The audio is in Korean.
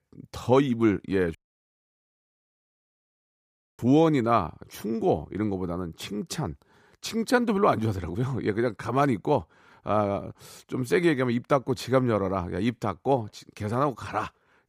입을 예 조심해야 조언이나 충고 이런 것보다는 칭찬 칭찬도 별로 안 좋아하더라고요 예 그냥 가만히 있고 아~ 좀 세게 얘기하면 입 닫고 지갑 열어라 예, 입 닫고 계산하고 가라